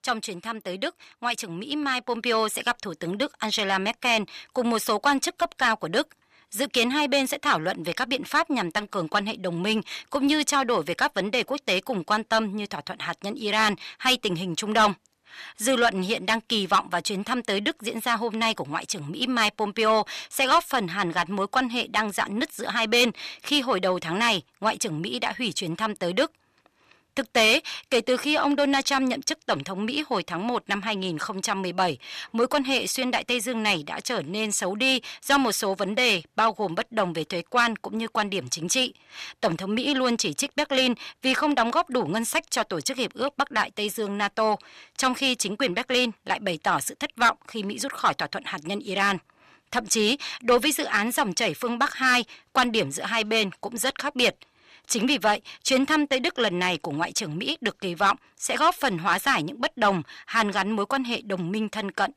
Trong chuyến thăm tới Đức, Ngoại trưởng Mỹ Mike Pompeo sẽ gặp Thủ tướng Đức Angela Merkel cùng một số quan chức cấp cao của Đức. Dự kiến hai bên sẽ thảo luận về các biện pháp nhằm tăng cường quan hệ đồng minh, cũng như trao đổi về các vấn đề quốc tế cùng quan tâm như thỏa thuận hạt nhân Iran hay tình hình Trung Đông dư luận hiện đang kỳ vọng và chuyến thăm tới đức diễn ra hôm nay của ngoại trưởng mỹ mike pompeo sẽ góp phần hàn gạt mối quan hệ đang dạn nứt giữa hai bên khi hồi đầu tháng này ngoại trưởng mỹ đã hủy chuyến thăm tới đức Thực tế, kể từ khi ông Donald Trump nhậm chức tổng thống Mỹ hồi tháng 1 năm 2017, mối quan hệ xuyên Đại Tây Dương này đã trở nên xấu đi do một số vấn đề bao gồm bất đồng về thuế quan cũng như quan điểm chính trị. Tổng thống Mỹ luôn chỉ trích Berlin vì không đóng góp đủ ngân sách cho tổ chức hiệp ước Bắc Đại Tây Dương NATO, trong khi chính quyền Berlin lại bày tỏ sự thất vọng khi Mỹ rút khỏi thỏa thuận hạt nhân Iran. Thậm chí, đối với dự án dòng chảy phương Bắc 2, quan điểm giữa hai bên cũng rất khác biệt. Chính vì vậy, chuyến thăm tới Đức lần này của Ngoại trưởng Mỹ được kỳ vọng sẽ góp phần hóa giải những bất đồng, hàn gắn mối quan hệ đồng minh thân cận